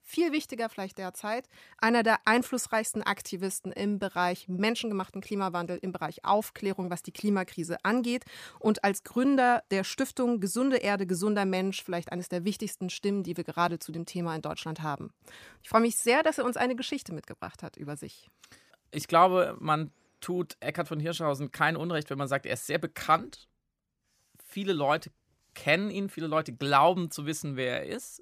viel wichtiger vielleicht derzeit, einer der einflussreichsten Aktivisten im Bereich menschengemachten Klimawandel, im Bereich Aufklärung, was die Klimakrise angeht. Und als Gründer der Stiftung Gesunde Erde, Gesunder Mensch, vielleicht eines der wichtigsten Stimmen, die wir gerade zu dem Thema in Deutschland haben. Ich freue mich sehr, dass er uns eine Geschichte mitgebracht hat über sich. Ich glaube, man tut Eckhard von Hirschhausen kein Unrecht, wenn man sagt, er ist sehr bekannt. Viele Leute kennen ihn, viele Leute glauben zu wissen, wer er ist.